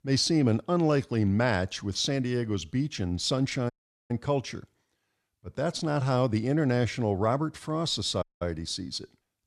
may seem an unlikely match with San Diego's beach and sunshine culture. But that's not how the International Robert Frost Society sees it.